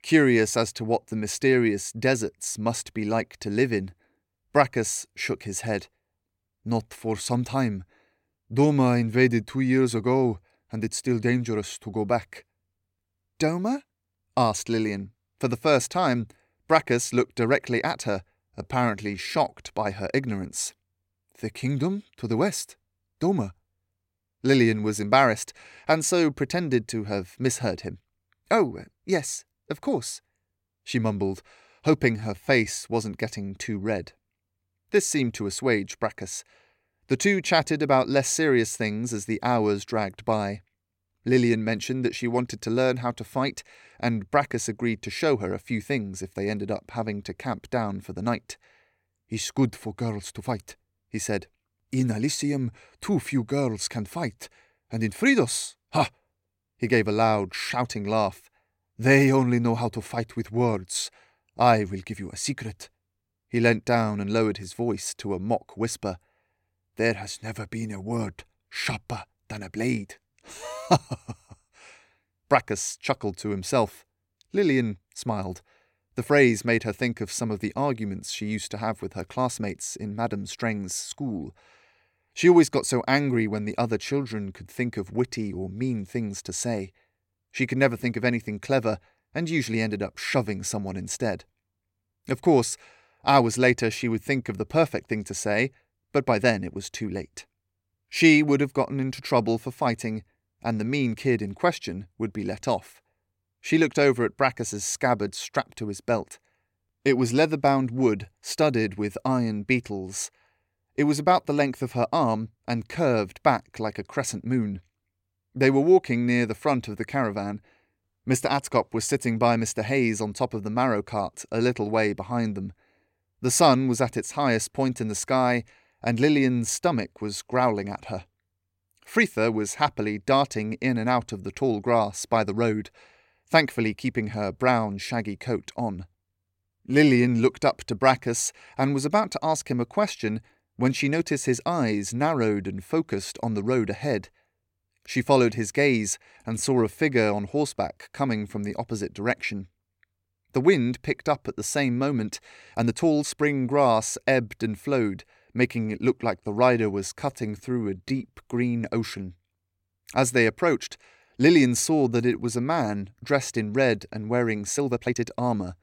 curious as to what the mysterious deserts must be like to live in. Braccus shook his head. Not for some time. Doma invaded two years ago, and it's still dangerous to go back. Doma? Asked Lillian for the first time. Braccus looked directly at her, apparently shocked by her ignorance. The kingdom to the west, Doma. Lillian was embarrassed, and so pretended to have misheard him. Oh yes, of course, she mumbled, hoping her face wasn't getting too red. This seemed to assuage Braccus. The two chatted about less serious things as the hours dragged by. Lillian mentioned that she wanted to learn how to fight, and Braccus agreed to show her a few things if they ended up having to camp down for the night. It's good for girls to fight he said. In Elysium, too few girls can fight, and in Fridos, ha! He gave a loud, shouting laugh. They only know how to fight with words. I will give you a secret. He leant down and lowered his voice to a mock whisper. There has never been a word sharper than a blade. Bracchus chuckled to himself. Lilian smiled. The phrase made her think of some of the arguments she used to have with her classmates in Madame Streng's school. She always got so angry when the other children could think of witty or mean things to say. She could never think of anything clever, and usually ended up shoving someone instead. Of course, hours later she would think of the perfect thing to say, but by then it was too late. She would have gotten into trouble for fighting, and the mean kid in question would be let off. She looked over at Brachus's scabbard strapped to his belt. It was leather-bound wood, studded with iron beetles. It was about the length of her arm, and curved back like a crescent moon. They were walking near the front of the caravan. Mr. Atkop was sitting by Mr. Hayes on top of the marrow cart a little way behind them. The sun was at its highest point in the sky, and Lillian's stomach was growling at her. Fritha was happily darting in and out of the tall grass by the road. Thankfully, keeping her brown, shaggy coat on. Lillian looked up to Bracchus and was about to ask him a question when she noticed his eyes narrowed and focused on the road ahead. She followed his gaze and saw a figure on horseback coming from the opposite direction. The wind picked up at the same moment, and the tall spring grass ebbed and flowed, making it look like the rider was cutting through a deep green ocean. As they approached, Lillian saw that it was a man dressed in red and wearing silver plated armour.